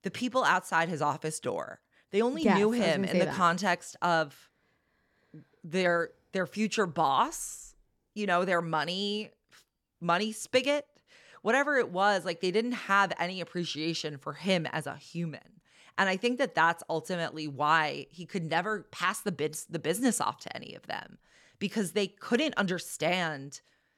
the people outside his office door they only yes, knew him in the that. context of their their future boss you know, their money, money spigot, whatever it was, like they didn't have any appreciation for him as a human. And I think that that's ultimately why he could never pass the bits the business off to any of them because they couldn't understand